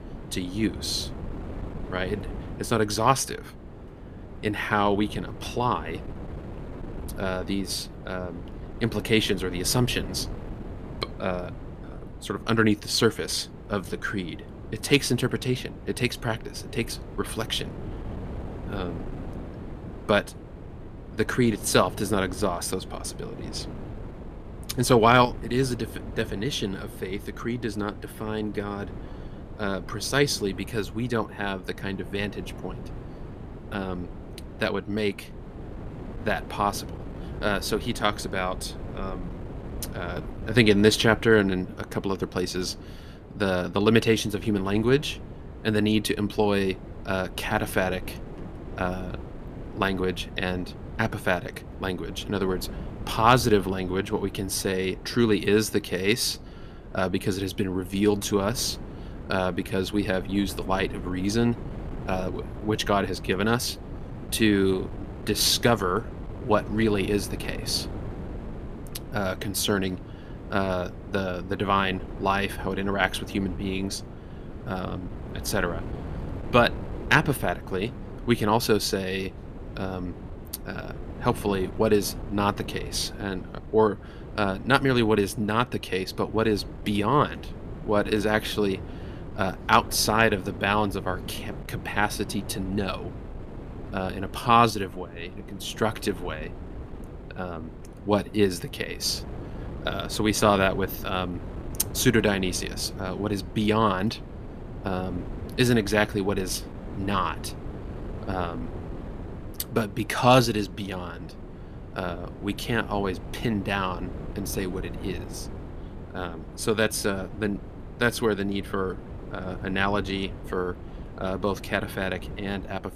to use, right? It, it's not exhaustive in how we can apply uh, these um, implications or the assumptions uh, um, sort of underneath the surface of the creed. It takes interpretation, it takes practice, it takes reflection. Um, but the creed itself does not exhaust those possibilities, and so while it is a def- definition of faith, the creed does not define God uh, precisely because we don't have the kind of vantage point um, that would make that possible. Uh, so he talks about, um, uh, I think, in this chapter and in a couple other places, the the limitations of human language and the need to employ uh, cataphatic uh, language and apophatic language in other words positive language what we can say truly is the case uh, because it has been revealed to us uh, because we have used the light of reason uh, which god has given us to discover what really is the case uh, concerning uh, the the divine life how it interacts with human beings um etc but apophatically we can also say um uh, helpfully, what is not the case, and or uh, not merely what is not the case, but what is beyond, what is actually uh, outside of the bounds of our cap- capacity to know uh, in a positive way, in a constructive way, um, what is the case. Uh, so we saw that with um, Pseudo Dionysius, uh, what is beyond um, isn't exactly what is not. Um, but because it is beyond, uh, we can't always pin down and say what it is. Um, so that's uh, the, that's where the need for uh, analogy for uh, both cataphatic and